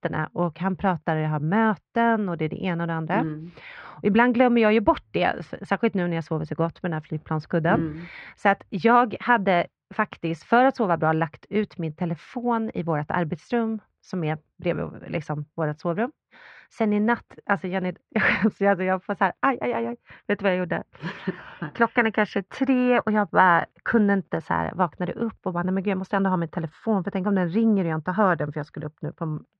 och han pratar och jag har möten och det är det ena och det andra. Mm. Och ibland glömmer jag ju bort det, särskilt nu när jag sover så gott med den här flygplanskudden. Mm. Så att jag hade faktiskt, för att sova bra, lagt ut min telefon i vårt arbetsrum som är bredvid liksom, vårt sovrum. Sen i natt, alltså Jenny, jag får jag, alltså, jag så här, aj, aj, aj, vet du vad jag gjorde? Klockan är kanske tre och jag bara, kunde inte, så här, vaknade upp och bara, men gud, jag måste ändå ha min telefon, för tänk om den ringer och jag inte hör den, för jag skulle upp nu på